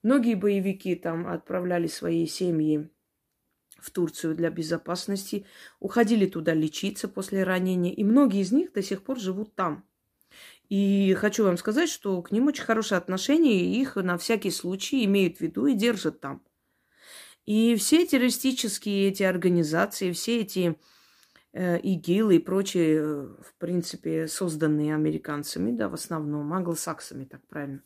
Многие боевики там отправляли свои семьи в Турцию для безопасности, уходили туда лечиться после ранения, и многие из них до сих пор живут там. И хочу вам сказать, что к ним очень хорошее отношение, их на всякий случай имеют в виду и держат там. И все террористические эти организации, все эти э, ИГИЛы и прочие, в принципе, созданные американцами да, в основном, англосаксами, так правильно.